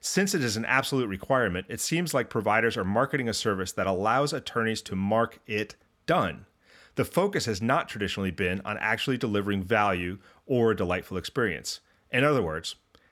Since it is an absolute requirement, it seems like providers are marketing a service that allows attorneys to mark it done. The focus has not traditionally been on actually delivering value or a delightful experience. In other words,